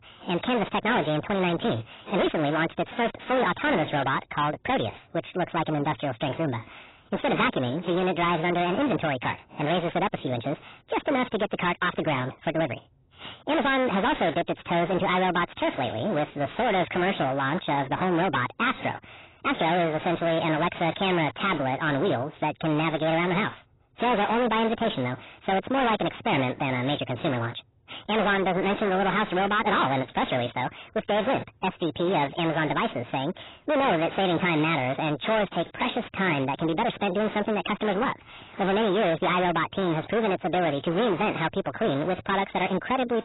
and Canvas Technology in 2019, and recently launched its first fully autonomous robot called Proteus, which looks like an industrial strength Roomba. Instead of vacuuming, the unit drives under an inventory cart and raises it up a few inches, just enough to get the cart off the ground for delivery. Amazon has also dipped its toes into iRobot's turf lately with the sort of commercial launch of the home robot Astro. Astro is essentially an Alexa camera tablet on wheels that can navigate around the house. Sales are only by invitation, though, so it's more like an experiment than a major consumer launch. Amazon doesn't mention the Little House Robot at all in its press release, though, with Dave Limp, SVP of Amazon Devices, saying, We know that saving time matters, and chores take precious time that can be better spent doing something that customers love. Over many years, the iRobot team has proven its ability to reinvent how people clean with products that are incredibly